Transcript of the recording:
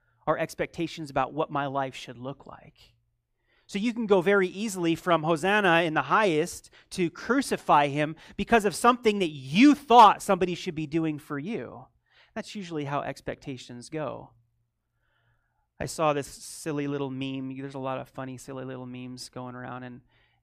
our expectations about what my life should look like. So you can go very easily from Hosanna in the highest to crucify him because of something that you thought somebody should be doing for you. That's usually how expectations go. I saw this silly little meme there's a lot of funny silly little memes going around and